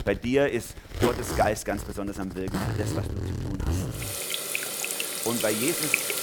bei dir ist Gottes Geist ganz besonders am Wirken für das, was du zu tun hast. Und bei Jesus,